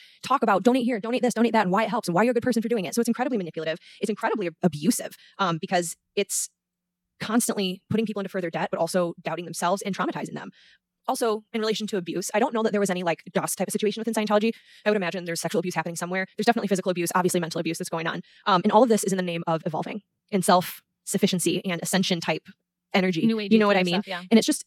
talk about donate here, donate this, donate that, and why it helps and why you're a good person for doing it. So it's incredibly manipulative. It's incredibly abusive um, because it's constantly putting people into further debt, but also doubting themselves and traumatizing them. Also, in relation to abuse, I don't know that there was any like DOS type of situation within Scientology. I would imagine there's sexual abuse happening somewhere. There's definitely physical abuse, obviously mental abuse that's going on, um, and all of this is in the name of evolving, and self sufficiency and ascension type energy. New age, you know what I mean? Stuff, yeah. And it's just,